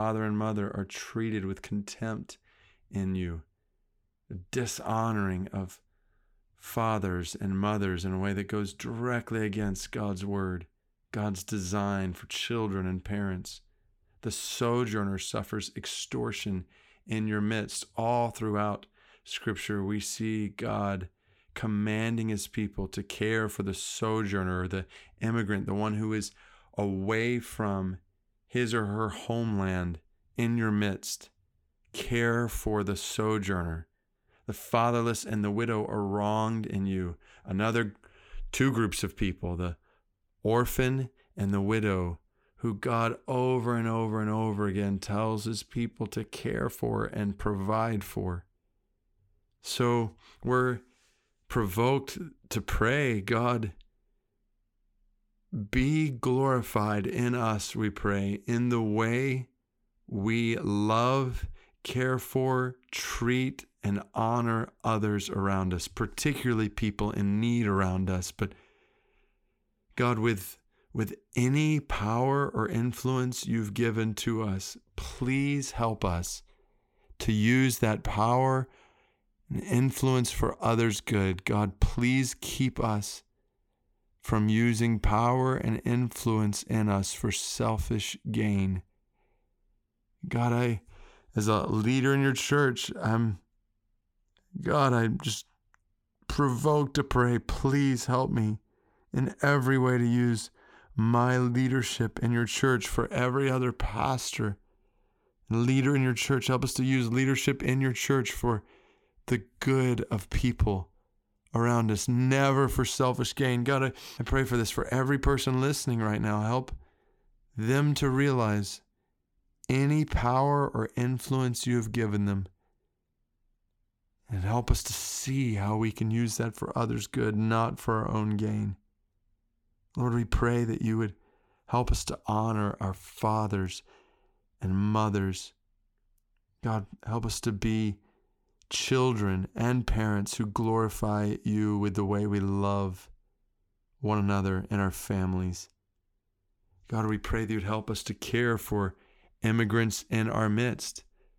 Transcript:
and mother are treated with contempt in you. The dishonoring of fathers and mothers in a way that goes directly against God's word, God's design for children and parents. The sojourner suffers extortion in your midst. All throughout scripture we see God Commanding his people to care for the sojourner, the immigrant, the one who is away from his or her homeland in your midst. Care for the sojourner. The fatherless and the widow are wronged in you. Another two groups of people, the orphan and the widow, who God over and over and over again tells his people to care for and provide for. So we're provoked to pray god be glorified in us we pray in the way we love care for treat and honor others around us particularly people in need around us but god with with any power or influence you've given to us please help us to use that power and influence for others good god please keep us from using power and influence in us for selfish gain god i as a leader in your church i'm god i'm just provoked to pray please help me in every way to use my leadership in your church for every other pastor leader in your church help us to use leadership in your church for the good of people around us, never for selfish gain. God, I, I pray for this for every person listening right now. Help them to realize any power or influence you have given them. And help us to see how we can use that for others' good, not for our own gain. Lord, we pray that you would help us to honor our fathers and mothers. God, help us to be children and parents who glorify you with the way we love one another and our families God we pray that you'd help us to care for immigrants in our midst